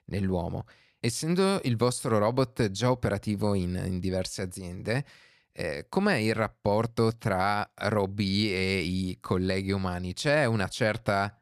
nell'uomo. Essendo il vostro robot già operativo in, in diverse aziende, eh, com'è il rapporto tra Robbie e i colleghi umani? C'è una certa eh,